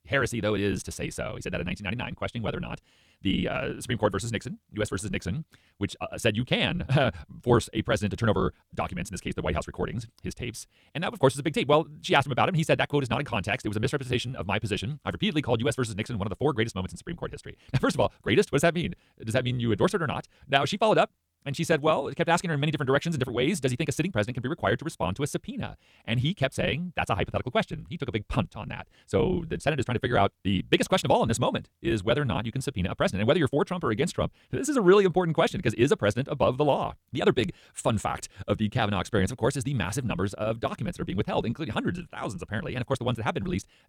heresy though it is to say so he said that in 1999 questioning whether or not the uh, supreme court versus nixon u.s versus nixon which uh, said you can uh, force a president to turn over documents in this case the white house recordings his tapes and that, of course, is a big tape. Well, she asked him about him. He said, That quote is not in context. It was a misrepresentation of my position. I've repeatedly called U.S. versus Nixon one of the four greatest moments in Supreme Court history. Now, first of all, greatest? What does that mean? Does that mean you endorse it or not? Now, she followed up and she said, Well, it kept asking her in many different directions and different ways. Does he think a sitting president can be required to respond to a subpoena? And he kept saying that's a hypothetical question. He took a big punt on that. So the Senate is trying to figure out the biggest question of all in this moment is whether or not you can subpoena a president. And whether you're for Trump or against Trump, this is a really important question because is a president above the law? The other big fun fact of the Kavanaugh experience, of course, is the massive numbers of documents that are being withheld, including hundreds of thousands, apparently. And, of course, the ones that have been released,